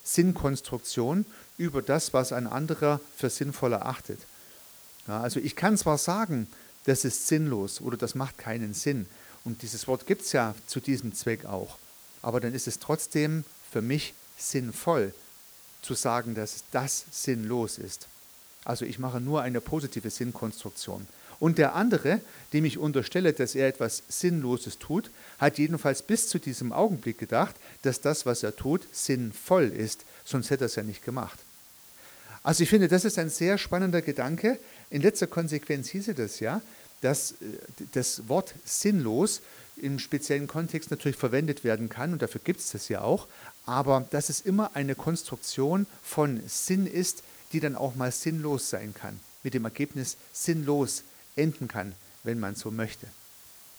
Sinnkonstruktion über das, was ein anderer für sinnvoll erachtet. Ja, also ich kann zwar sagen, das ist sinnlos oder das macht keinen Sinn. Und dieses Wort gibt es ja zu diesem Zweck auch. Aber dann ist es trotzdem für mich sinnvoll zu sagen, dass das sinnlos ist. Also ich mache nur eine positive Sinnkonstruktion. Und der andere, dem ich unterstelle, dass er etwas Sinnloses tut, hat jedenfalls bis zu diesem Augenblick gedacht, dass das, was er tut, sinnvoll ist. Sonst hätte er es ja nicht gemacht. Also ich finde, das ist ein sehr spannender Gedanke. In letzter Konsequenz hieße das ja, dass das Wort sinnlos im speziellen Kontext natürlich verwendet werden kann und dafür gibt es das ja auch, aber dass es immer eine Konstruktion von Sinn ist, die dann auch mal sinnlos sein kann, mit dem Ergebnis sinnlos enden kann, wenn man so möchte.